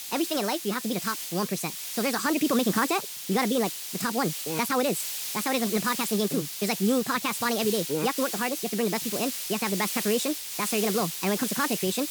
Everything in life, you have to be the top 1%. So if there's 100 people making content, you gotta be in like the top one. Yeah. That's how it is. That's how it is in the podcasting game, too. Mm-hmm. There's like new podcasts spawning every day. Yeah. You have to work the hardest. You have to bring the best people in. You have to have the best preparation. That's how you're gonna blow. And when it comes to content creation,